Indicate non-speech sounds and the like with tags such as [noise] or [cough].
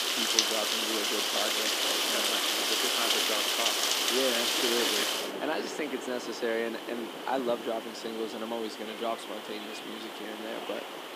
people dropping real good projects right now. Definitely, And it's a good time for dark pop. Yeah, absolutely. [laughs] and I just think it's necessary. And, and I love dropping singles and I'm always going to drop spontaneous music here and there, but